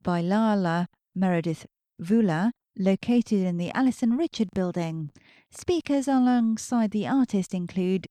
by Lala Meredith Vula, located in the Allison Richard Building. Speakers alongside the artist include